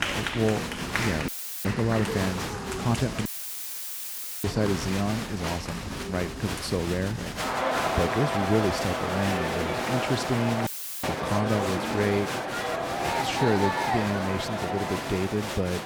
uh, well yeah, like a lot of fans, content from the side of Xeon is awesome, right? Because it's so rare. Right. But this really stuck the landing. It was interesting. The combat was great. Sure, the the animation's a little bit dated, but